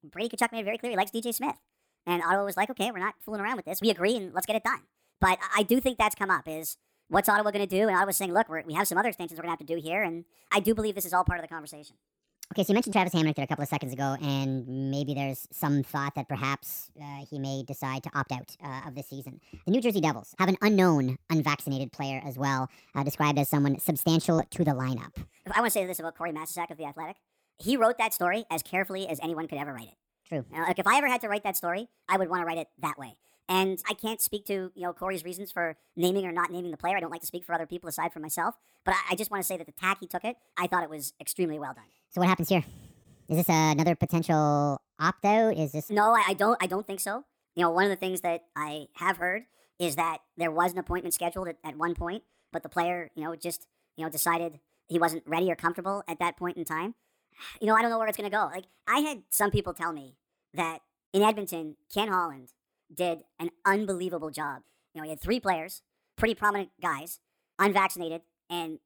Brady Kachuk made it very clear he likes DJ Smith. And Ottawa was like, okay, we're not fooling around with this. We agree and let's get it done. But I do think that's come up is what's Ottawa going to do? And Ottawa's saying, look, we're, we have some other extensions we're going to have to do here. And I do believe this is all part of the conversation okay so you mentioned travis Hammonick there a couple of seconds ago and maybe there's some thought that perhaps uh, he may decide to opt out uh, of this season the new jersey devils have an unknown unvaccinated player as well uh, described as someone substantial to the lineup i want to say this about corey massasak of the athletic he wrote that story as carefully as anyone could ever write it true you know, look, if i ever had to write that story I would want to write it that way, and I can't speak to you know Corey's reasons for naming or not naming the player. I don't like to speak for other people aside from myself, but I, I just want to say that the tack he took it, I thought it was extremely well done. So what happens here? Is this uh, another potential opt out? Is this no? I, I don't. I don't think so. You know, one of the things that I have heard is that. There was an appointment scheduled at, at one point, but the player, you know, just you know, decided he wasn't ready or comfortable at that point in time. You know, I don't know where it's gonna go. Like I had some people tell me that in Edmonton, Ken Holland did an unbelievable job. You know, he had three players, pretty prominent guys, unvaccinated, and